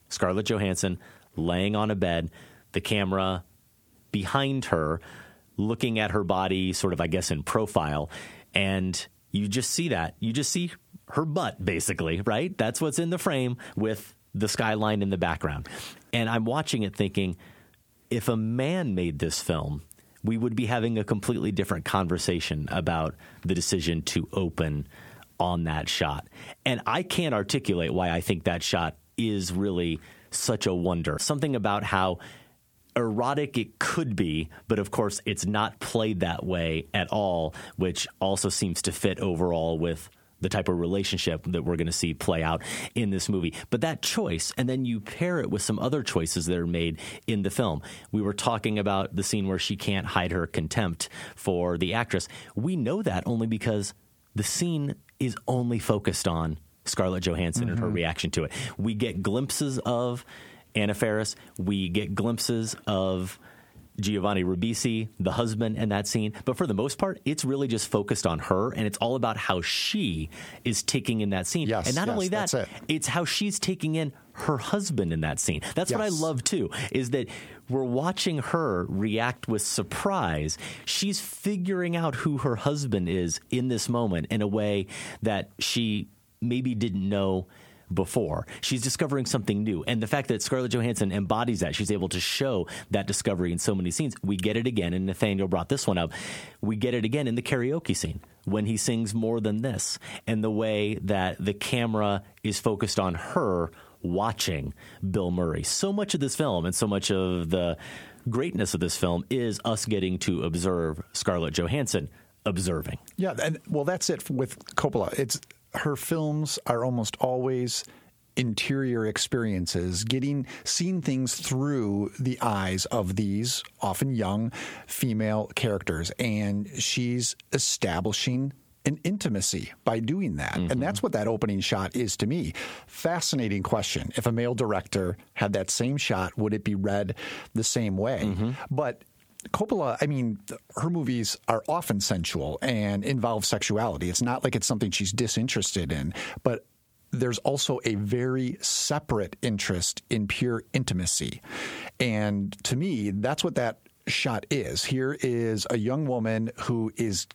Scarlett Johansson laying on a bed, the camera behind her, looking at her body, sort of, I guess, in profile. And you just see that. You just see her butt, basically, right? That's what's in the frame with the skyline in the background. And I'm watching it thinking if a man made this film, we would be having a completely different conversation about the decision to open. On that shot. And I can't articulate why I think that shot is really such a wonder. Something about how erotic it could be, but of course it's not played that way at all, which also seems to fit overall with the type of relationship that we're going to see play out in this movie. But that choice, and then you pair it with some other choices that are made in the film. We were talking about the scene where she can't hide her contempt for the actress. We know that only because the scene is only focused on scarlett johansson mm-hmm. and her reaction to it we get glimpses of anna faris we get glimpses of giovanni Rubisi, the husband in that scene but for the most part it's really just focused on her and it's all about how she is taking in that scene yes, and not yes, only that that's it. it's how she's taking in her husband in that scene that's yes. what i love too is that we're watching her react with surprise. She's figuring out who her husband is in this moment in a way that she maybe didn't know before. She's discovering something new. And the fact that Scarlett Johansson embodies that, she's able to show that discovery in so many scenes. We get it again. And Nathaniel brought this one up. We get it again in the karaoke scene when he sings more than this, and the way that the camera is focused on her watching. Bill Murray. So much of this film, and so much of the greatness of this film, is us getting to observe Scarlett Johansson observing. Yeah, and well, that's it with Coppola. It's her films are almost always interior experiences, getting seen things through the eyes of these often young female characters, and she's establishing. An in intimacy by doing that. Mm-hmm. And that's what that opening shot is to me. Fascinating question. If a male director had that same shot, would it be read the same way? Mm-hmm. But Coppola, I mean, her movies are often sensual and involve sexuality. It's not like it's something she's disinterested in, but there's also a very separate interest in pure intimacy. And to me, that's what that shot is. Here is a young woman who is